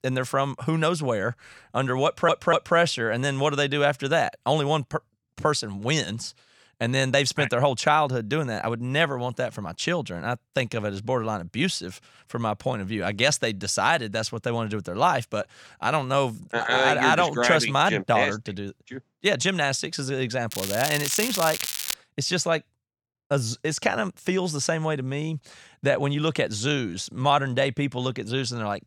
and they're from who knows where, under what pressure. And then what do they do after that? Only one per- person wins and then they've spent right. their whole childhood doing that i would never want that for my children i think of it as borderline abusive from my point of view i guess they decided that's what they want to do with their life but i don't know uh, I, uh, I don't trust my gymnastics. daughter to do that. Gym- yeah gymnastics is an example of that and it seems like it's just like it's kind of feels the same way to me that when you look at zoos, modern day people look at zoos and they're like,